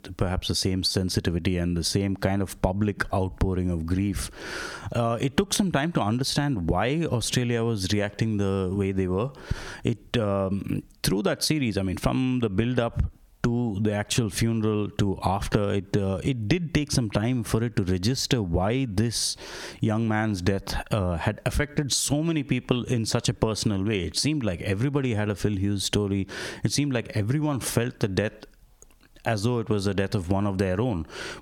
perhaps the same sensitivity and the same kind of public outpouring of grief uh, it took some time to understand why australia was reacting the way they were it um, through that series i mean from the build-up to the actual funeral to after it uh, it did take some time for it to register why this Young man's death uh, had affected so many people in such a personal way. It seemed like everybody had a Phil Hughes story. It seemed like everyone felt the death as though it was a death of one of their own,